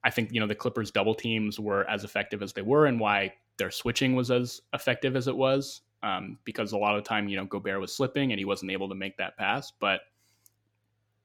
I think, you know, the Clippers' double teams were as effective as they were and why their switching was as effective as it was. Um, because a lot of the time, you know, Gobert was slipping and he wasn't able to make that pass. But